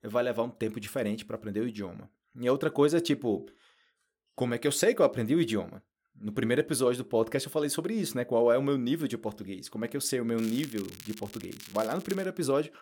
vai levar um tempo diferente para aprender o idioma. E outra coisa é tipo... Como é que eu sei que eu aprendi o idioma? No primeiro episódio do podcast eu falei sobre isso, né? Qual é o meu nível de português? Como é que eu sei o meu nível de português? Vai lá no primeiro episódio